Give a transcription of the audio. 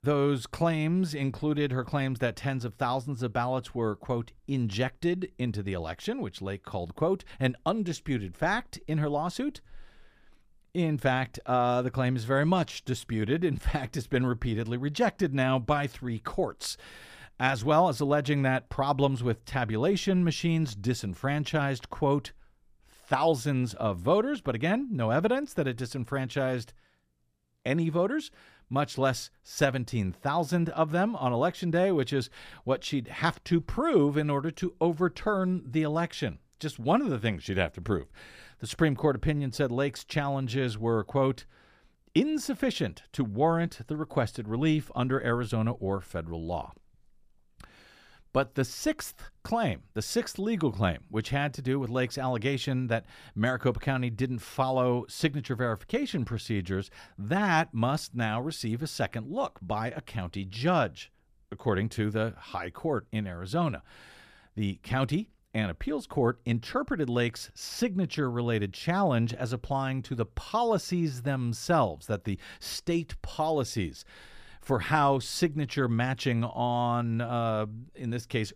Those claims included her claims that tens of thousands of ballots were, quote, injected into the election, which Lake called, quote, an undisputed fact in her lawsuit. In fact, uh, the claim is very much disputed. In fact, it's been repeatedly rejected now by three courts, as well as alleging that problems with tabulation machines disenfranchised, quote, Thousands of voters, but again, no evidence that it disenfranchised any voters, much less 17,000 of them on election day, which is what she'd have to prove in order to overturn the election. Just one of the things she'd have to prove. The Supreme Court opinion said Lake's challenges were, quote, insufficient to warrant the requested relief under Arizona or federal law. But the sixth claim, the sixth legal claim, which had to do with Lake's allegation that Maricopa County didn't follow signature verification procedures, that must now receive a second look by a county judge, according to the high court in Arizona. The county and appeals court interpreted Lake's signature related challenge as applying to the policies themselves, that the state policies. For how signature matching on, uh, in this case,